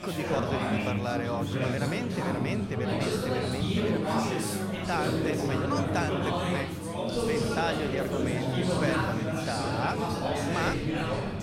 di cose di cui parlare oggi, ma veramente, veramente, veramente, veramente, veramente tante, o meglio, non tante come ventaglio di argomenti, per la verità, ma